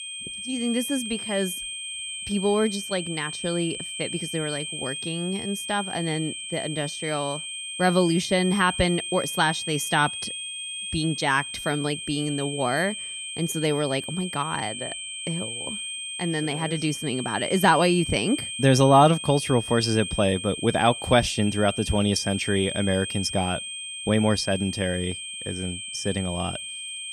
Do you think this is because people were just like naturally fit because they were like working and stuff? And then the industrial revolution happened or slash they stopped being jacked from like being in the war. And so they were like, oh my God, ew. And then they had to do something about it. Is that why you think? There's a lot of cultural forces at play, but without question throughout the 20th century, Americans got way more sedentary as in sitting a lot